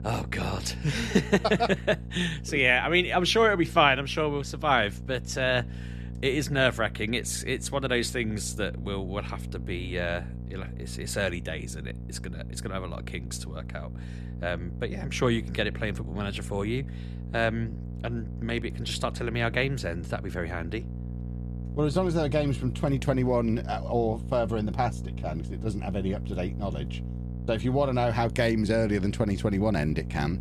oh god so yeah i mean i'm sure it'll be fine i'm sure we'll survive but uh, it is nerve-wracking it's it's one of those things that will we'll have to be uh, it's, it's early days and it? it's gonna it's gonna have a lot of kinks to work out um, but yeah i'm sure you can get it playing football manager for you um and maybe it can just start telling me our games ends that'd be very handy well as long as there are games from 2021 or further in the past it can because it doesn't have any up-to-date knowledge so, if you want to know how games earlier than 2021 end, it can.